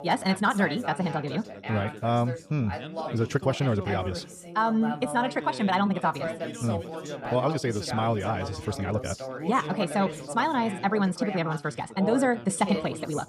Yes, and it's not dirty. That's a hint I'll give you. All right. Um, hmm Is it a trick question or is it pretty obvious? Um, it's not a trick question, but I don't think it's obvious. Mm. Well, I was gonna say the smile of the eyes is the first thing I look at yeah okay so smile and eyes is everyone's typically everyone's first guess and those are the second place that we look